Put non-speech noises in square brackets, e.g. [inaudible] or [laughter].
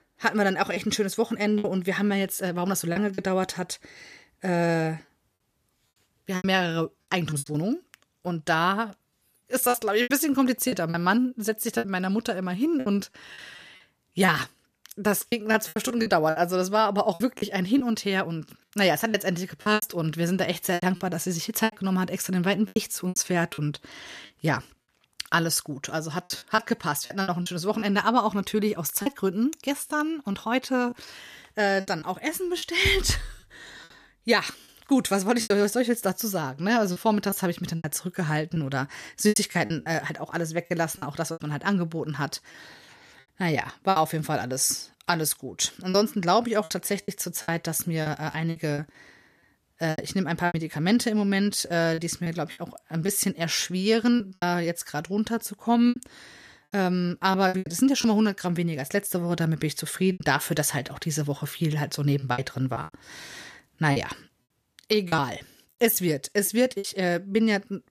hatten wir dann auch echt ein schönes Wochenende. Und wir haben ja jetzt, äh, warum das so lange gedauert hat, äh, wir haben mehrere Eigentumswohnungen und da ist das, glaube ich, ein bisschen komplizierter. Mein Mann setzt sich dann mit meiner Mutter immer hin und ja, das Gegner hat zwölf Stunden gedauert. Also das war aber auch wirklich ein Hin und Her und naja, es hat letztendlich gepasst und wir sind da echt sehr dankbar, dass sie sich die Zeit genommen hat, extra den weiten Weg zu uns fährt und ja, alles gut. Also hat, hat gepasst. Wir hatten dann noch ein schönes Wochenende, aber auch natürlich aus Zeitgründen gestern und heute äh, dann auch Essen bestellt. [laughs] ja. Gut, was, ich, was soll ich jetzt dazu sagen? Ne? Also vormittags habe ich mich dann halt zurückgehalten oder Süßigkeiten äh, halt auch alles weggelassen, auch das, was man halt angeboten hat. Naja, war auf jeden Fall alles alles gut. Ansonsten glaube ich auch tatsächlich zurzeit, dass mir äh, einige, äh, ich nehme ein paar Medikamente im Moment, äh, die es mir, glaube ich, auch ein bisschen erschweren, da jetzt gerade runterzukommen. Ähm, aber wie gesagt, es sind ja schon mal 100 Gramm weniger als letzte Woche, damit bin ich zufrieden dafür, dass halt auch diese Woche viel halt so nebenbei drin war. Naja. Egal, es wird, es wird. Ich äh, bin ja,